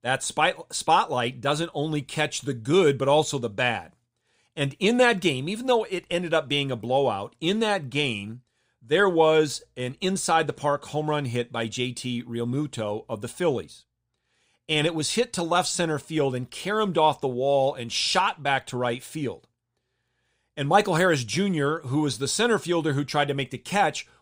that spotlight doesn't only catch the good, but also the bad. And in that game, even though it ended up being a blowout, in that game, there was an inside the park home run hit by JT Realmuto of the Phillies. And it was hit to left center field and caromed off the wall and shot back to right field. And Michael Harris Jr., who was the center fielder who tried to make the catch,